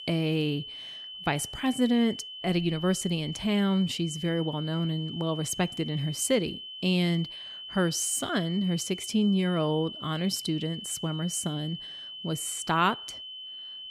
a vice president at a university in town. She's very well known and well respected in her city. And her son, her 16 year old honor student, swimmer's son, was stopped,